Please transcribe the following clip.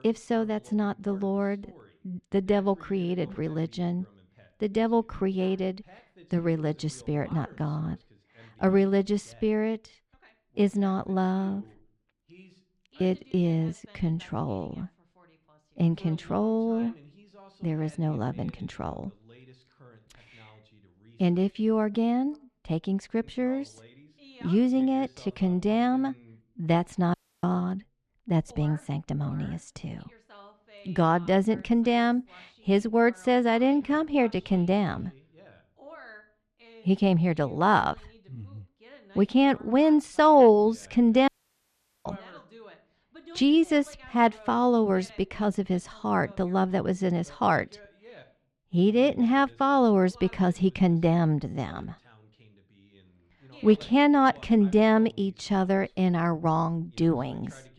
if so that's not the lord the devil created religion the devil created the religious spirit not god a religious spirit is not love it is control and control there is no love in control. And if you are again taking scriptures, using it to condemn, that's not God. That's being sanctimonious too. God doesn't condemn. His word says, I didn't come here to condemn. He came here to love. Mm-hmm. We can't win souls condemning people jesus had followers because of his heart the love that was in his heart he didn't have followers because he condemned them we cannot condemn each other in our wrong doings